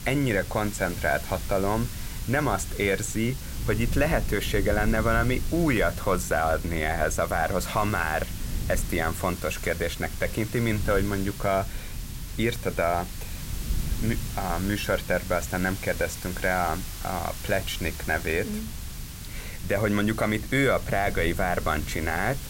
ennyire koncentrált hatalom nem azt érzi, hogy itt lehetősége lenne valami újat hozzáadni ehhez a várhoz, ha már ezt ilyen fontos kérdésnek tekinti, mint ahogy mondjuk a, írtad a, a műsortervbe, aztán nem kérdeztünk rá a, a Plecsnik nevét, mm. de hogy mondjuk amit ő a prágai várban csinált,